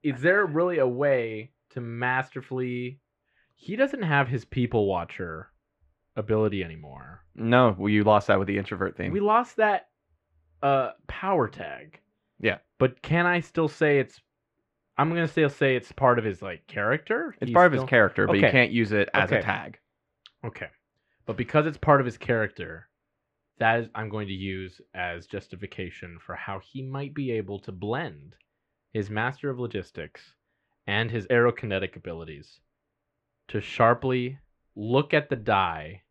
there really a way to masterfully He doesn't have his people watcher ability anymore. No, well you lost that with the introvert thing. We lost that uh power tag. But can I still say it's? I'm gonna still say it's part of his like character. It's He's part of still, his character, but okay. you can't use it as okay. a tag. Okay. But because it's part of his character, that is, I'm going to use as justification for how he might be able to blend his master of logistics and his Aerokinetic abilities to sharply look at the die,